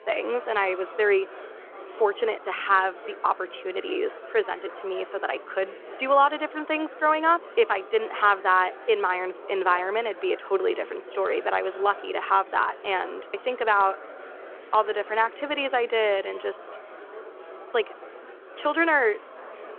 things and I was very fortunate to have the opportunities presented to me so that I could. Do a lot of different things growing up. If I didn't have that in my environment, it'd be a totally different story, but I was lucky to have that. And I think about all the different activities I did, and just like children are,